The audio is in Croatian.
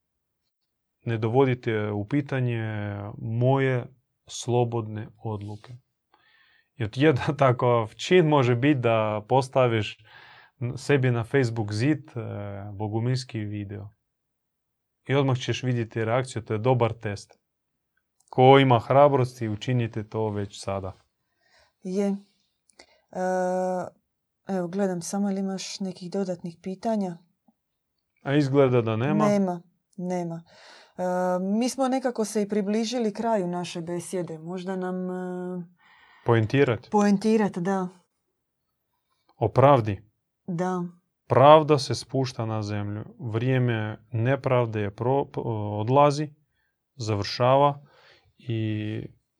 ne dovodite u pitanje moje slobodne odluke jer jedan tako čin može biti da postaviš sebi na facebook zid bogu video i odmah ćeš vidjeti reakciju. To je dobar test. Ko ima hrabrosti, učinite to već sada. Je. Evo, gledam samo ili imaš nekih dodatnih pitanja. A izgleda da nema. Nema, nema. E, mi smo nekako se i približili kraju naše besjede. Možda nam... Poentirati. Poentirati, da. Opravdi? Da. Pravda se spušta na zemlju, vrijeme nepravde je pro, odlazi, završava i